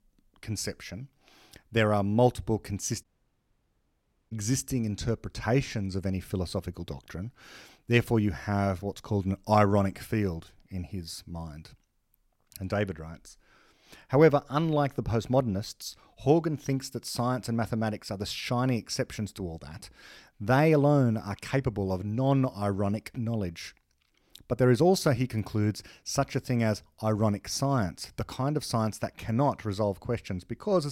conception, there are multiple, consisting existing interpretations of any philosophical doctrine. Therefore, you have what's called an ironic field. In his mind. And David writes However, unlike the postmodernists, Horgan thinks that science and mathematics are the shiny exceptions to all that. They alone are capable of non ironic knowledge. But there is also, he concludes, such a thing as ironic science, the kind of science that cannot resolve questions, because